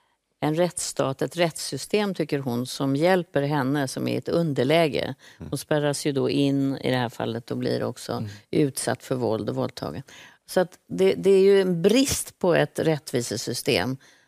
en rättsstat, ett rättssystem, tycker hon, som hjälper henne, som är i ett underläge. Hon spärras ju då in i det här fallet och blir också mm. utsatt för våld och våldtagen. Så att det, det är ju en brist på ett rättvisesystem